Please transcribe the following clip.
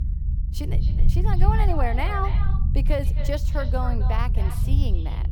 she, she's not going anywhere now. Because just her going back and seeing